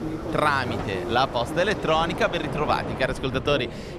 tramite la posta elettronica, ben ritrovati cari ascoltatori